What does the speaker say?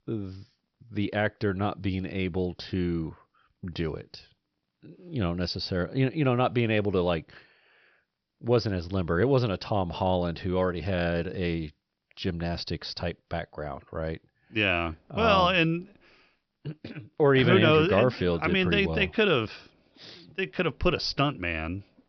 the actor not being able to do it, you know, necessarily. You know, not being able to like wasn't as limber. It wasn't a Tom Holland who already had a gymnastics type background, right? Yeah. Um, well, and or even know, Garfield. And, I mean, did I mean they well. they could have they could have put a stunt man